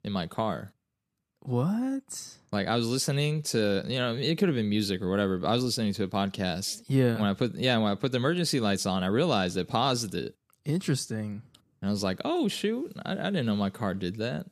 in my car what? Like I was listening to you know it could have been music or whatever, but I was listening to a podcast. Yeah. When I put yeah when I put the emergency lights on, I realized it paused it. Interesting. And I was like, oh shoot, I, I didn't know my car did that.